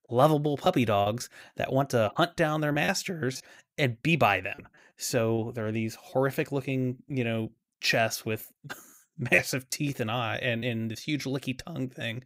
lovable puppy dogs that want to hunt down their masters and be by them so there are these horrific looking you know chests with massive teeth and eye and in this huge licky tongue thing